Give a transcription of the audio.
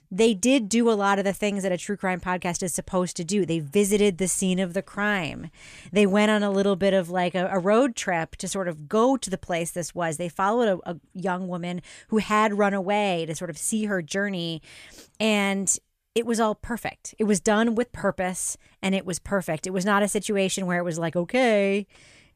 They did do a lot of the things that a true crime podcast is supposed to do. They visited the scene of the crime. They went on a little bit of like a, a road trip to sort of go to the place this was. They followed a, a young woman who had run away to sort of see her journey. And it was all perfect. It was done with purpose and it was perfect. It was not a situation where it was like, okay.